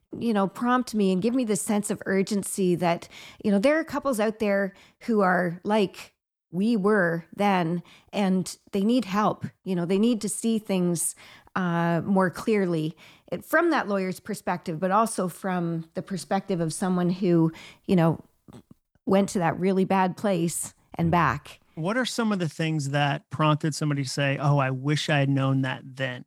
you know prompt me and give me the sense of urgency that you know there are couples out there who are like we were then and they need help you know they need to see things uh, more clearly it, from that lawyer's perspective but also from the perspective of someone who you know went to that really bad place and back what are some of the things that prompted somebody to say oh i wish i had known that then